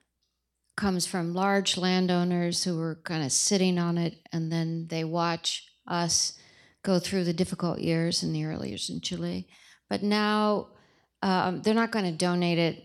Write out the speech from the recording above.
comes from large landowners who are kind of sitting on it, and then they watch us. Go through the difficult years in the early years in Chile, but now um, they're not going to donate it